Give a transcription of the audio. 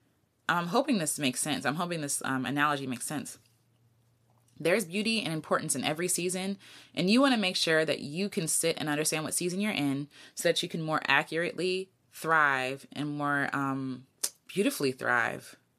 i'm hoping this makes sense i'm hoping this um, analogy makes sense there's beauty and importance in every season and you want to make sure that you can sit and understand what season you're in so that you can more accurately thrive and more um, beautifully thrive